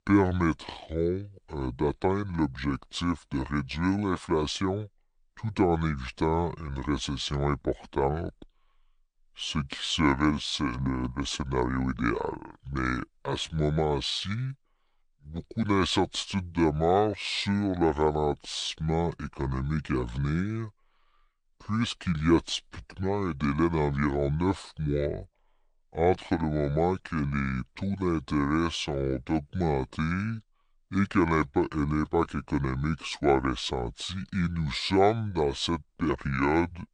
permettront euh, d'atteindre l'objectif de réduire l'inflation tout en évitant une récession importante. Ce qui serait le, sc- le, le scénario idéal. Mais à ce moment-ci, beaucoup d'incertitudes demeurent sur le ralentissement économique à venir, puisqu'il y a typiquement un délai d'environ neuf mois entre le moment que les taux d'intérêt sont augmentés et que l'imp- l'impact économique soit ressenti. Et nous sommes dans cette période